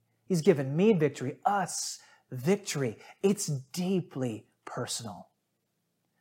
He's given me victory, us victory. It's deeply personal.